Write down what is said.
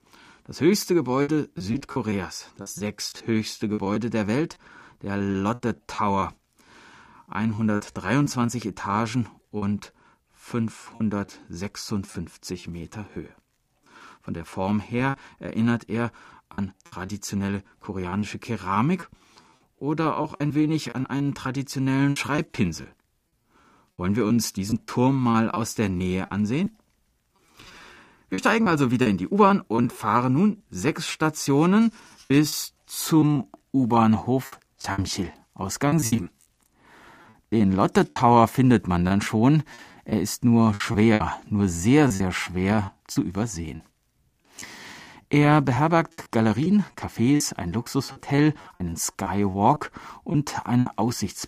Das höchste Gebäude Südkoreas, das sechsthöchste Gebäude der Welt, der Lotte Tower. 123 Etagen und 556 Meter Höhe. Von der Form her erinnert er an traditionelle koreanische Keramik oder auch ein wenig an einen traditionellen Schreibpinsel. Wollen wir uns diesen Turm mal aus der Nähe ansehen? Wir steigen also wieder in die U-Bahn und fahren nun sechs Stationen bis zum U-Bahnhof Chamchil, Ausgang 7. Den Lotte Tower findet man dann schon. Er ist nur schwer, nur sehr, sehr schwer zu übersehen. Er beherbergt Galerien, Cafés, ein Luxushotel, einen Skywalk und eine